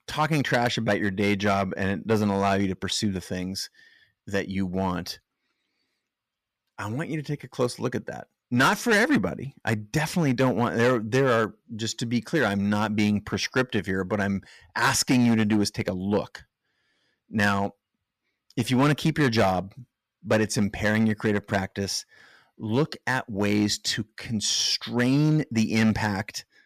talking trash about your day job and it doesn't allow you to pursue the things that you want, I want you to take a close look at that. Not for everybody. I definitely don't want there there are just to be clear, I'm not being prescriptive here, but I'm asking you to do is take a look. Now, if you want to keep your job but it's impairing your creative practice, look at ways to constrain the impact